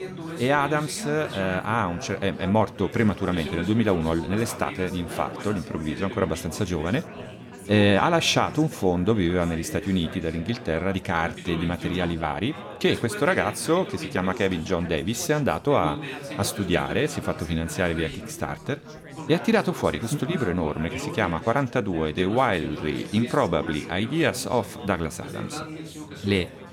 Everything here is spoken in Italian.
E Adams eh, ha un, è, è morto prematuramente nel 2001 nell'estate di infarto, all'improvviso, ancora abbastanza giovane. Eh, ha lasciato un fondo, viveva negli Stati Uniti, dall'Inghilterra, di carte, di materiali vari, che questo ragazzo, che si chiama Kevin John Davis, è andato a, a studiare, si è fatto finanziare via Kickstarter e ha tirato fuori questo libro enorme che si chiama 42 The Wildly Improbably Ideas of Douglas Adams. Le